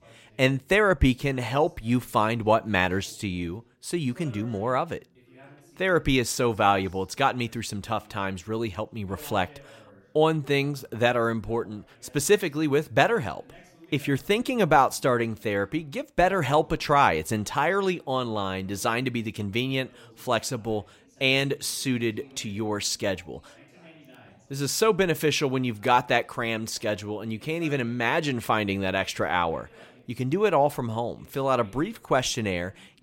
And therapy can help you find what matters to you so you can do more of it. Therapy is so valuable. It's gotten me through some tough times, really helped me reflect on things that are important, specifically with BetterHelp. If you're thinking about starting therapy, give BetterHelp a try. It's entirely online, designed to be the convenient, flexible, and suited to your schedule. This is so beneficial when you've got that crammed schedule and you can't even imagine finding that extra hour. You can do it all from home. Fill out a brief questionnaire,